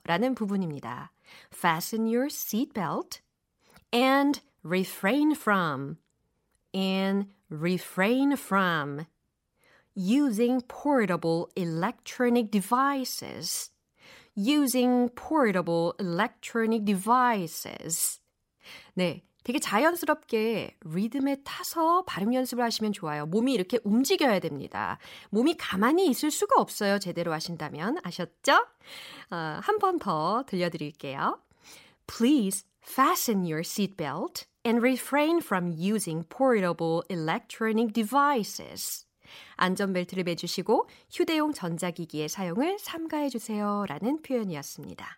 부분입니다. Fasten your seat belt and refrain from and refrain from. Using portable, electronic devices. using portable electronic devices. 네. 되게 자연스럽게 리듬에 타서 발음 연습을 하시면 좋아요. 몸이 이렇게 움직여야 됩니다. 몸이 가만히 있을 수가 없어요. 제대로 하신다면. 아셨죠? 어, 한번더 들려드릴게요. Please fasten your seatbelt and refrain from using portable electronic devices. 안전벨트를 매주시고 휴대용 전자기기의 사용을 삼가해 주세요. 라는 표현이었습니다.